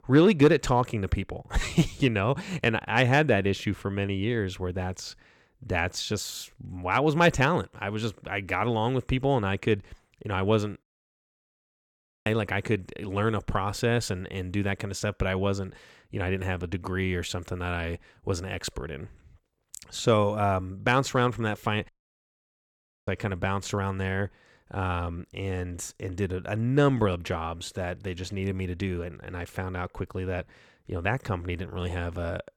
really good at talking to people, you know? And I had that issue for many years where that's, that's just that well, was my talent i was just i got along with people and i could you know i wasn't guy like i could learn a process and, and do that kind of stuff but i wasn't you know i didn't have a degree or something that i was an expert in so um, bounced around from that fi- place i kind of bounced around there um, and and did a, a number of jobs that they just needed me to do and, and i found out quickly that you know that company didn't really have a,